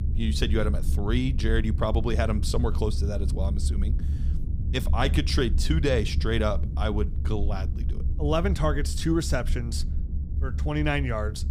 you said you had him at three, Jared. You probably had him somewhere close to that as well. I'm assuming if i could trade two days straight up i would gladly do it 11 targets two receptions for 29 yards